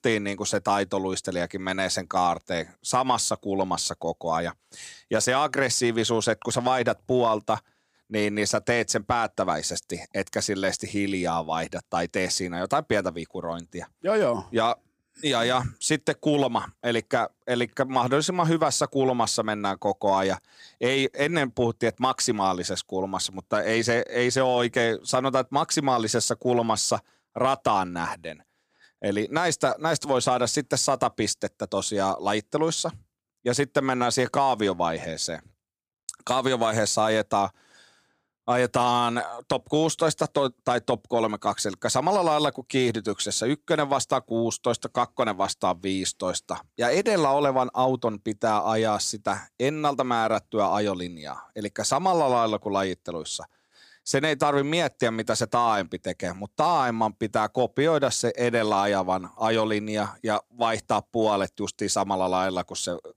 niin kuin se taitoluistelijakin menee sen kaarteen samassa kulmassa koko ajan. Ja se aggressiivisuus, että kun sä vaihdat puolta, niin, niin sä teet sen päättäväisesti, etkä silleesti hiljaa vaihda tai tee siinä jotain pientä vikurointia. Joo, joo. Ja ja, ja sitten kulma. Eli mahdollisimman hyvässä kulmassa mennään koko ajan. Ei, ennen puhuttiin, että maksimaalisessa kulmassa, mutta ei se, ei se ole oikein sanota, että maksimaalisessa kulmassa rataan nähden. Eli näistä, näistä voi saada sitten sata pistettä tosiaan laitteluissa. Ja sitten mennään siihen kaaviovaiheeseen. Kaaviovaiheessa ajetaan. Ajetaan top 16 tai top 32, eli samalla lailla kuin kiihdytyksessä. Ykkönen vastaa 16, kakkonen vastaa 15. Ja edellä olevan auton pitää ajaa sitä ennalta määrättyä ajolinjaa, eli samalla lailla kuin lajitteluissa. Sen ei tarvitse miettiä, mitä se taaempi tekee, mutta taaemman pitää kopioida se edellä ajavan ajolinja ja vaihtaa puolet justiin samalla lailla kuin se